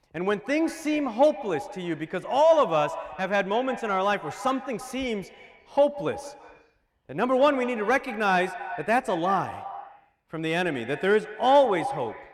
And when things seem hopeless to you, because all of us have had moments in our life where something seems hopeless, then number one, we need to recognize that that's a lie from the enemy, that there is always hope